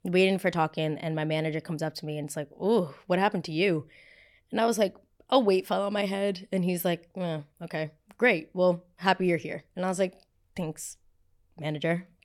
waiting for talking and my manager comes up to me and it's like oh what happened to you and i was like a oh, weight fell on my head and he's like oh, okay great well happy you're here and i was like thanks manager